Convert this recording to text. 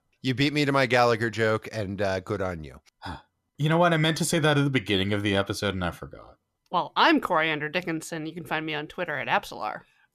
You beat me to my Gallagher joke, and uh, good on you. Ah, you know what? I meant to say that at the beginning of the episode, and I forgot. Well, I'm Coriander Dickinson. You can find me on Twitter at Absolar.